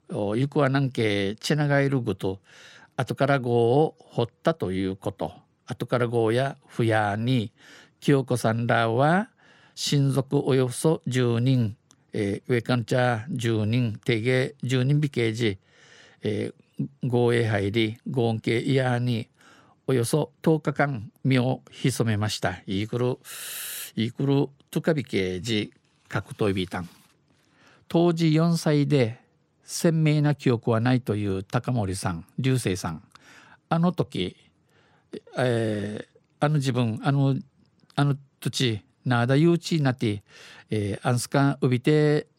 行くはなんけちながいるぐとあとからごうを掘ったということあとからごうやふやにきよこさんらは親族およそ十0人上かんちゃ10人手芸十0人美景児ごうへ入りごうんけいやにおよそ10日間身を潜めましたイークル,イークルトカビビタン当時4歳で鮮明な記憶はないという高森さん流星さんあの時、えー、あの自分あのあの土地なだいうちなってアンスカンウビテ